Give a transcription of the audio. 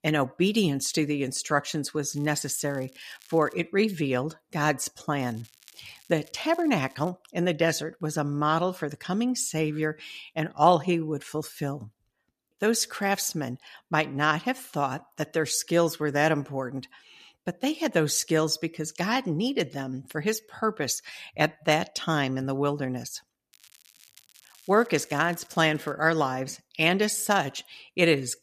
And obedience to the instructions was necessary, for it revealed God's plan. The tabernacle in the desert was a model for the coming Savior and all he would fulfill. Those craftsmen might not have thought that their skills were that important, but they had those skills because God needed them for his purpose at that time in the wilderness. Work is God's plan for our lives, and as such, it is